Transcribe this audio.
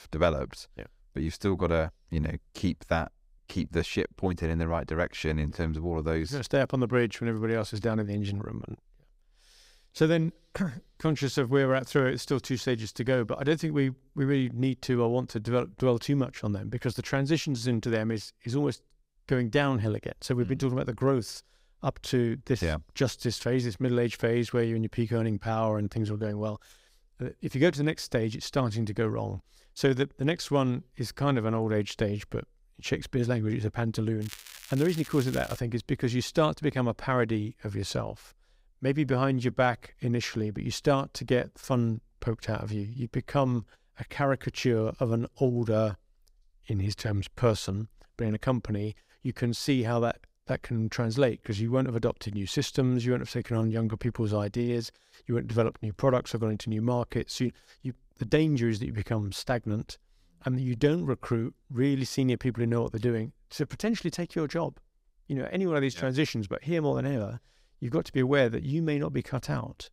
developed. Yeah. But you've still got to, you know, keep that. Keep the ship pointed in the right direction in terms of all of those. You've got to stay up on the bridge when everybody else is down in the engine room. So then, conscious of where we're at through it, still two stages to go. But I don't think we, we really need to. or want to develop, dwell too much on them because the transitions into them is is almost going downhill again. So we've mm. been talking about the growth up to this yeah. justice phase, this middle age phase where you're in your peak earning power and things are going well. But if you go to the next stage, it's starting to go wrong. So the the next one is kind of an old age stage, but shakespeare's language is a pantaloon and the reason he calls it that i think is because you start to become a parody of yourself maybe behind your back initially but you start to get fun poked out of you you become a caricature of an older in his terms person being a company you can see how that, that can translate because you won't have adopted new systems you won't have taken on younger people's ideas you won't develop new products or gone into new markets so you, you, the danger is that you become stagnant and you don't recruit really senior people who know what they're doing to potentially take your job. You know, any one of these yeah. transitions, but here more than ever, you've got to be aware that you may not be cut out